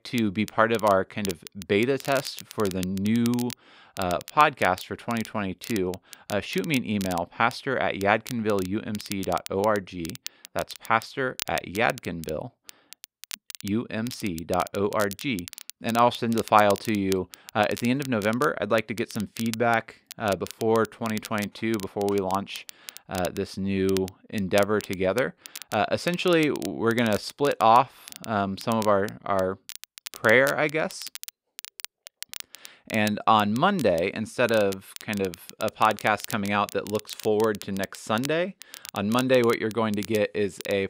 to be part of our kind of beta test for the new uh, podcast for 2022, uh, shoot me an email, pastor at yadkinvilleumc.org. That's pastor at yadkinvilleumc.org. And I'll send the file to you uh, at the end of November. I'd like to get some feedback. Uh, before 2022 before we launch uh, this new endeavor together, uh, essentially we're going to split off um, some of our our prayer I guess. And on Monday, instead of kind of a podcast coming out that looks forward to next Sunday, on Monday what you're going to get is a